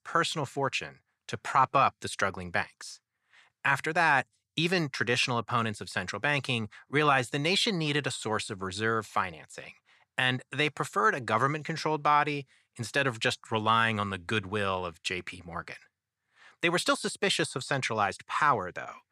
personal fortune to prop up the struggling banks. After that, even traditional opponents of central banking realized the nation needed a source of reserve financing, and they preferred a government controlled body instead of just relying on the goodwill of JP Morgan. They were still suspicious of centralized power, though,